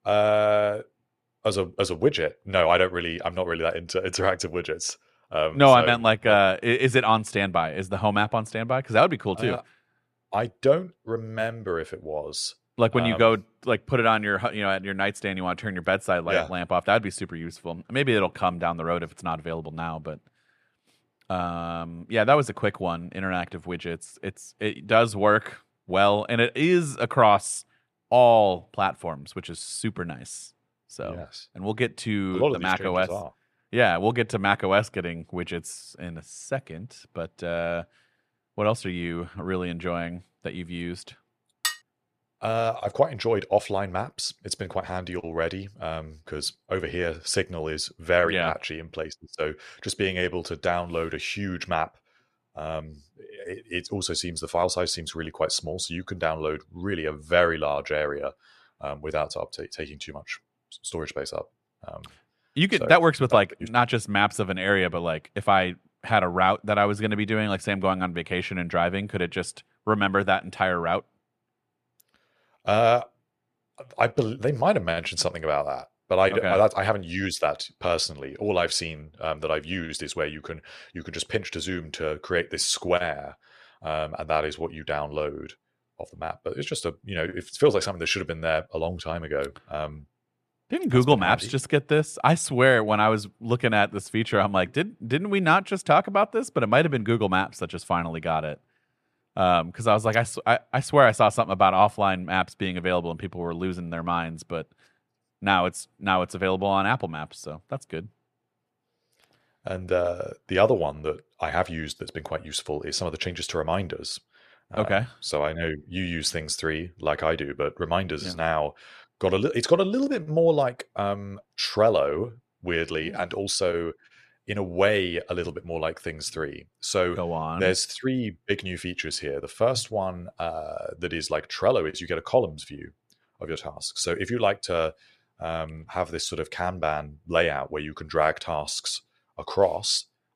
as a as a widget? No, I don't really I'm not really that into interactive widgets. Um, no, so, I meant like but, uh is it on standby? Is the home app on standby? Cuz that would be cool too. Uh, I don't remember if it was. Like when um, you go like put it on your you know at your nightstand you want to turn your bedside light yeah. lamp off. That'd be super useful. Maybe it'll come down the road if it's not available now, but um yeah, that was a quick one. Interactive widgets. It's it does work. Well, and it is across all platforms, which is super nice. So, yes. and we'll get to a the Mac OS. Are. Yeah, we'll get to Mac OS getting widgets in a second. But uh, what else are you really enjoying that you've used? Uh, I've quite enjoyed offline maps. It's been quite handy already because um, over here, Signal is very patchy yeah. in places. So, just being able to download a huge map. Um, it, it also seems the file size seems really quite small, so you can download really a very large area um, without uptake, taking too much storage space up. Um, you could so, that works with like huge. not just maps of an area, but like if I had a route that I was going to be doing, like say I'm going on vacation and driving, could it just remember that entire route? uh I be- they might have mentioned something about that. But I okay. I, that's, I haven't used that personally. All I've seen um, that I've used is where you can you can just pinch to zoom to create this square, um, and that is what you download off the map. But it's just a you know if it feels like something that should have been there a long time ago. Um, didn't Google Maps easy. just get this? I swear, when I was looking at this feature, I'm like, did didn't we not just talk about this? But it might have been Google Maps that just finally got it. Because um, I was like, I, su- I I swear I saw something about offline maps being available and people were losing their minds, but. Now it's now it's available on Apple Maps, so that's good. And uh, the other one that I have used that's been quite useful is some of the changes to Reminders. Uh, okay. So I know you use Things three like I do, but Reminders yeah. has now got a little. It's got a little bit more like um, Trello, weirdly, and also in a way a little bit more like Things three. So Go on. there's three big new features here. The first one uh, that is like Trello is you get a columns view of your tasks. So if you like to um, have this sort of kanban layout where you can drag tasks across.